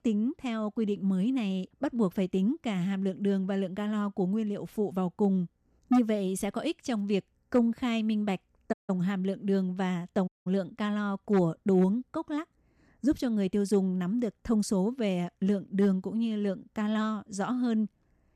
tính theo quy định mới này bắt buộc phải tính cả hàm lượng đường và lượng calo của nguyên liệu phụ vào cùng, như vậy sẽ có ích trong việc công khai minh bạch tổng hàm lượng đường và tổng lượng calo của đồ uống cốc lắc, giúp cho người tiêu dùng nắm được thông số về lượng đường cũng như lượng calo rõ hơn.